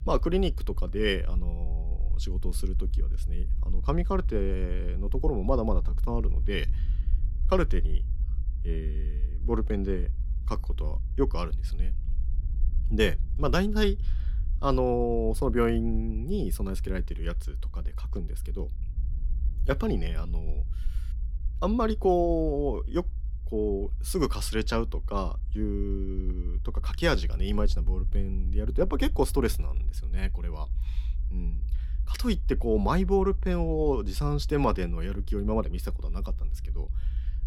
まあ、クリニックとかで、あのー、仕事をするときはですねあの紙カルテのところもまだまだたくさんあるのでカルテに、えー、ボールペンで書くことはよくあるんですね。で、まあ、大体、あのー、その病院に備え付けられているやつとかで書くんですけどやっぱりね、あのー、あんまりこうよ。すぐかすれちゃうとかいうとかかけ味がねいまいちなボールペンでやるとやっぱ結構ストレスなんですよねこれは。かといってマイボールペンを持参してまでのやる気を今まで見せたことはなかったんですけど